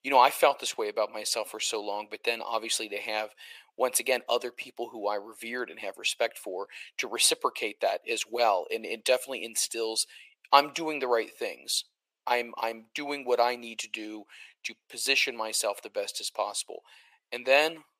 you know I felt this way about myself for so long, but then obviously to have once again other people who I revered and have respect for to reciprocate that as well, and it definitely instills I'm doing the right things. I'm I'm doing what I need to do to position myself the best as possible, and then.